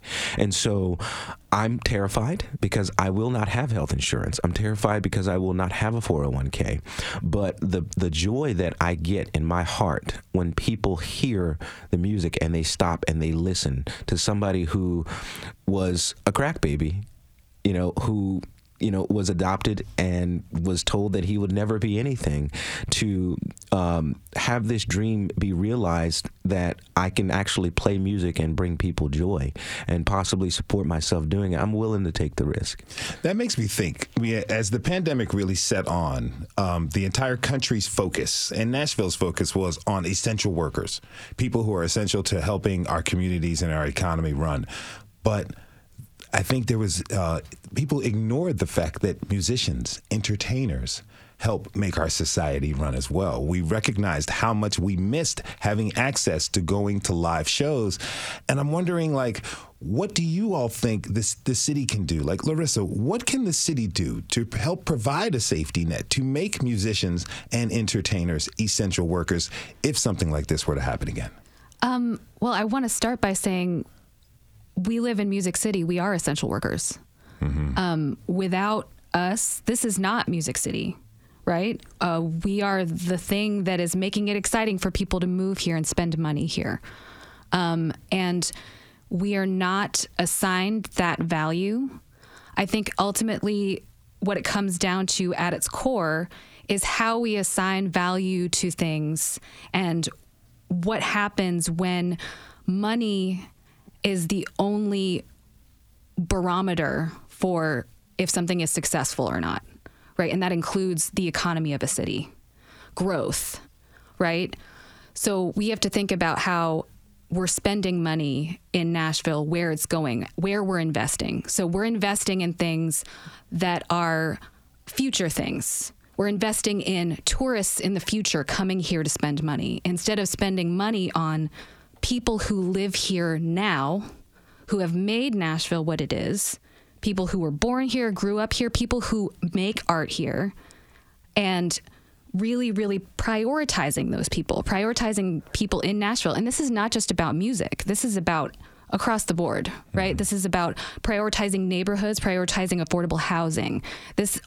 and so I'm terrified because I will not have health insurance. I'm terrified because I will not have a 401k. But the the joy that I get in my heart when people hear the music and they stop and they listen to somebody who was a crack baby, you know, who, you know, was adopted and was told that he would never be anything to um, have this dream be realized that I can actually play music and bring people joy and possibly support myself doing it. I'm willing to take the risk. That makes me think. We, as the pandemic really set on, um, the entire country's focus and Nashville's focus was on essential workers, people who are essential to helping our communities and our economy run. But I think there was, uh, people ignored the fact that musicians, entertainers, Help make our society run as well. We recognized how much we missed having access to going to live shows, and I'm wondering, like, what do you all think this the city can do? Like Larissa, what can the city do to help provide a safety net to make musicians and entertainers essential workers if something like this were to happen again? Um, well, I want to start by saying, we live in Music City. We are essential workers. Mm-hmm. Um, without us, this is not Music City right uh, we are the thing that is making it exciting for people to move here and spend money here um, and we are not assigned that value i think ultimately what it comes down to at its core is how we assign value to things and what happens when money is the only barometer for if something is successful or not right and that includes the economy of a city growth right so we have to think about how we're spending money in Nashville where it's going where we're investing so we're investing in things that are future things we're investing in tourists in the future coming here to spend money instead of spending money on people who live here now who have made Nashville what it is People who were born here, grew up here, people who make art here, and really, really prioritizing those people, prioritizing people in Nashville. And this is not just about music. This is about across the board, right? Mm-hmm. This is about prioritizing neighborhoods, prioritizing affordable housing. This,